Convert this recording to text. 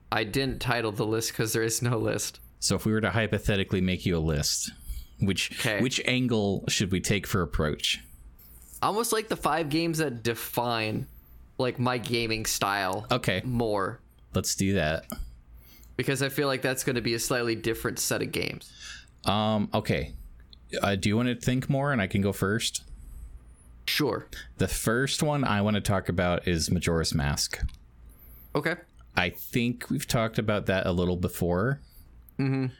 i didn't title the list because there is no list so if we were to hypothetically make you a list which okay. which angle should we take for approach almost like the five games that define like my gaming style okay more let's do that because i feel like that's going to be a slightly different set of games um okay uh, do you want to think more and i can go first sure the first one I want to talk about is Majora's Mask. Okay. I think we've talked about that a little before. Mm-hmm.